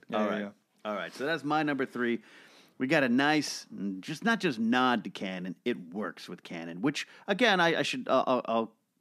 Yeah, all yeah, right. Yeah. All right. So that's my number three. We got a nice, just not just nod to canon. It works with canon, which again, I, I should. I'll. I'll